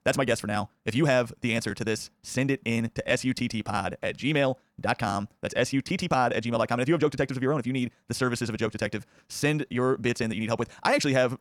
that's my guess for now. If you have the answer to this, send it in to S U T T pod at gmail.com. That's S U T T pod at gmail.com. And if you have joke detectives of your own, if you need the services of a joke detective, send your bits in that you need help with. I actually have